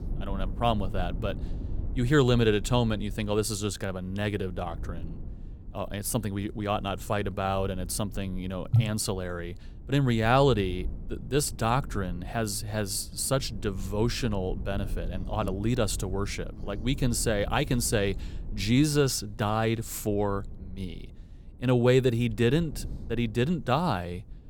I don't have a problem with that, but you hear limited atonement, and you think, oh, this is just kind of a negative doctrine. Uh, it's something we, we ought not fight about, and it's something, you know, ancillary. But in reality, th- this doctrine has, has such devotional benefit and ought to lead us to worship. Like we can say, I can say, Jesus died for me in a way that he didn't that he didn't die